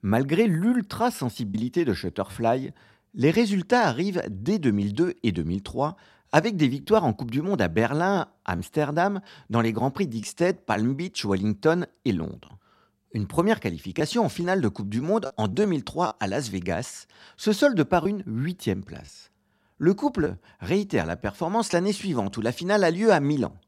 Malgré l'ultra-sensibilité de Shutterfly, les résultats arrivent dès 2002 et 2003, avec des victoires en Coupe du Monde à Berlin, Amsterdam, dans les Grands Prix d'Ixted, Palm Beach, Wellington et Londres. Une première qualification en finale de Coupe du Monde en 2003 à Las Vegas se solde par une huitième place. Le couple réitère la performance l'année suivante où la finale a lieu à Milan.